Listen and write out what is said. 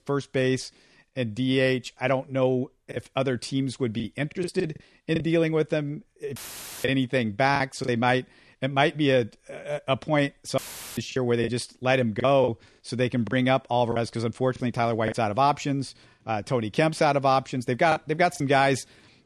first base and dh i don't know if other teams would be interested in dealing with them if get anything back so they might it might be a a point sometime this year where they just let him go so they can bring up Alvarez because unfortunately Tyler White's out of options, uh, Tony Kemp's out of options. They've got they've got some guys